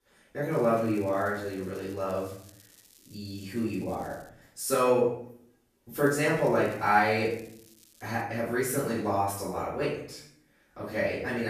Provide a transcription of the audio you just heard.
You're not gonna love who you are until you really love y- who you are. So for example like i ha- have recently lost a lot of weight okay i mean